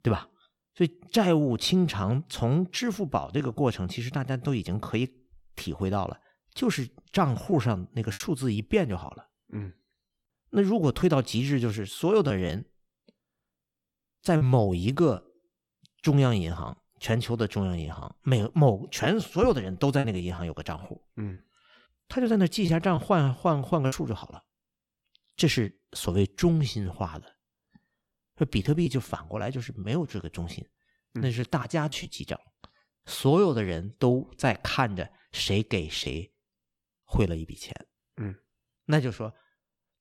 对吧？所以债务清偿从支付宝这个过程，其实大家都已经可以体会到了，就是账户上那个数字一变就好了，嗯。那如果推到极致，就是所有的人在某一个。中央银行，全球的中央银行，每某全所有的人都在那个银行有个账户，嗯，他就在那记一下账，换换换个数就好了。这是所谓中心化的，比特币就反过来就是没有这个中心，那是大家去记账、嗯，所有的人都在看着谁给谁汇了一笔钱，嗯，那就说